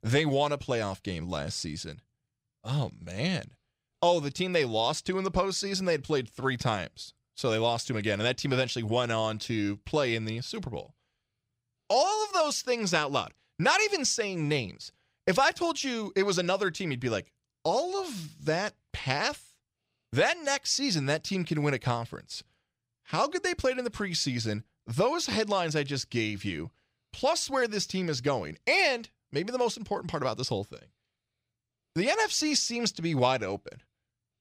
they won a playoff game last season oh man Oh, the team they lost to in the postseason, they had played three times. So they lost to him again. And that team eventually went on to play in the Super Bowl. All of those things out loud, not even saying names. If I told you it was another team, you'd be like, all of that path, that next season, that team can win a conference. How good they played in the preseason, those headlines I just gave you, plus where this team is going. And maybe the most important part about this whole thing the NFC seems to be wide open.